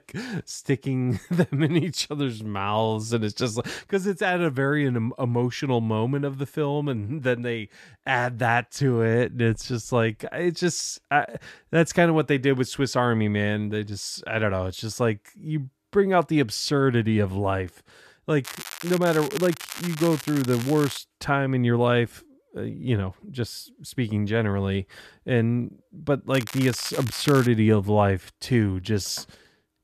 sticking them in each other's mouths. And it's just because like, it's at a very en- emotional moment of the film. And then they add that to it. And it's just like, it's just I, that's kind of what they did with Swiss Army, man. They just, I don't know. It's just like you bring out the absurdity of life. Like, no matter, like, you go through the worst time in your life. You know, just speaking generally and but like the absurdity of life too just